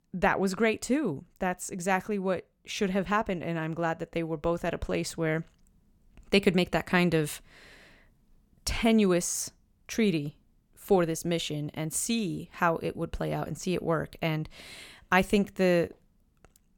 that was great too that's exactly what should have happened and i'm glad that they were both at a place where they could make that kind of tenuous treaty for this mission and see how it would play out and see it work and i think the